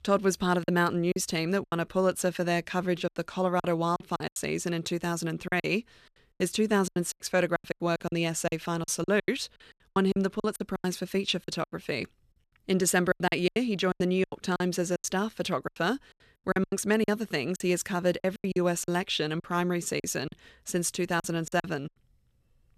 Todd was part of the Mountain News team that won a Pulitzer for their coverage of the Colorado wildfire season in 2003. His 2006 photographic work on the essay Final Salute won him the Pulitzer Prize for feature photography. In December of that year, he joined the New York Times as a staff photographer. Where, amongst many other things, he has covered every US election and primary season since 2007.